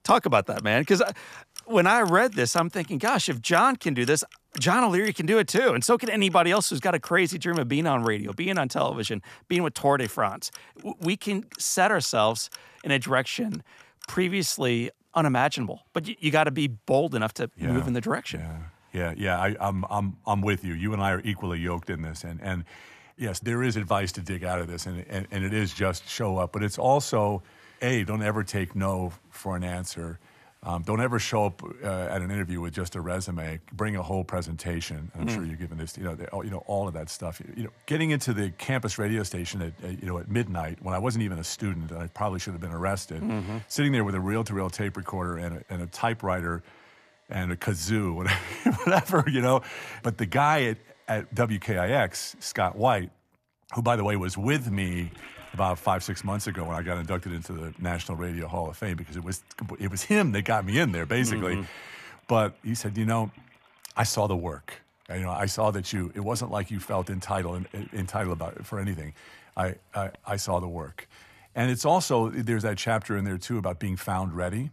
Talk about that, man. Because when I read this, I'm thinking, "Gosh, if John can do this, John O'Leary can do it too, and so can anybody else who's got a crazy dream of being on radio, being on television, being with Tour de France. W- we can set ourselves in a direction previously unimaginable. But y- you got to be bold enough to yeah. move in the direction. Yeah, yeah, yeah. I, I'm, I'm, I'm with you. You and I are equally yoked in this, and and. Yes, there is advice to dig out of this, and, and and it is just show up. But it's also, a don't ever take no for an answer. Um, don't ever show up uh, at an interview with just a resume. Bring a whole presentation. I'm mm-hmm. sure you're given this, you know, the, you know all of that stuff. You know, getting into the campus radio station at uh, you know at midnight when I wasn't even a student and I probably should have been arrested. Mm-hmm. Sitting there with a reel-to-reel tape recorder and a, and a typewriter. And a kazoo, whatever you know, but the guy at, at WKIX, Scott White, who by the way was with me about five six months ago when I got inducted into the National Radio Hall of Fame because it was it was him that got me in there basically. Mm-hmm. But he said, you know, I saw the work. You know, I saw that you. It wasn't like you felt entitled entitled about it for anything. I, I I saw the work, and it's also there's that chapter in there too about being found ready.